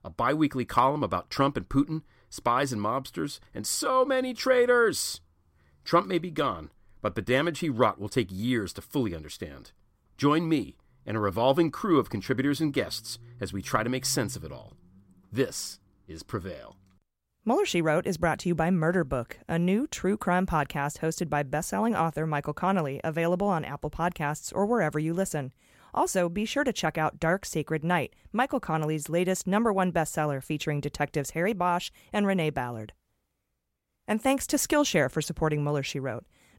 a bi weekly column about Trump and Putin, spies and mobsters, and so many traitors! Trump may be gone, but the damage he wrought will take years to fully understand. Join me and a revolving crew of contributors and guests as we try to make sense of it all. This is Prevail. Muller, She Wrote, is brought to you by Murder Book, a new true crime podcast hosted by bestselling author Michael Connolly, available on Apple Podcasts or wherever you listen. Also, be sure to check out Dark Sacred Night, Michael Connolly's latest number one bestseller featuring detectives Harry Bosch and Renee Ballard. And thanks to Skillshare for supporting Muller, She Wrote.